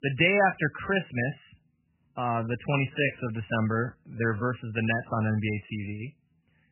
The day after Christmas, uh, the twenty-sixth of December, they're versus the Nets on NBA TV.